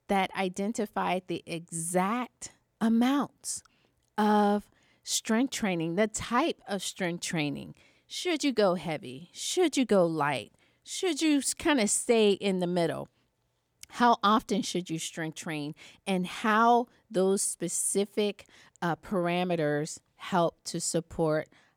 that identified the exact amounts of. Strength training, the type of strength training. Should you go heavy? Should you go light? Should you kind of stay in the middle? How often should you strength train? And how those specific uh, parameters help to support